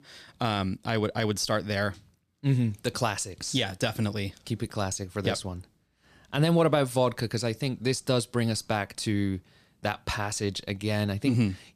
um, i would i would start there Mm-hmm. the classics. Yeah, definitely. Keep it classic for this yep. one. And then what about vodka? Cause I think this does bring us back to that passage again. I think mm-hmm.